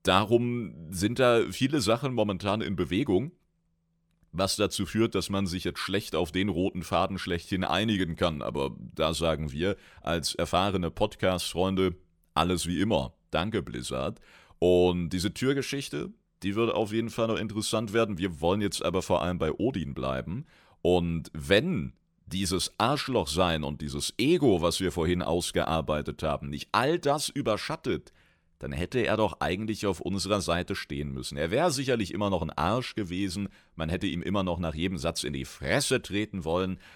darum sind da viele Sachen momentan in Bewegung, was dazu führt, dass man sich jetzt schlecht auf den roten Faden schlechthin einigen kann. Aber da sagen wir, als erfahrene Podcast-Freunde. Alles wie immer. Danke Blizzard. Und diese Türgeschichte, die wird auf jeden Fall noch interessant werden. Wir wollen jetzt aber vor allem bei Odin bleiben. Und wenn dieses Arschlochsein und dieses Ego, was wir vorhin ausgearbeitet haben, nicht all das überschattet, dann hätte er doch eigentlich auf unserer Seite stehen müssen. Er wäre sicherlich immer noch ein Arsch gewesen, man hätte ihm immer noch nach jedem Satz in die Fresse treten wollen,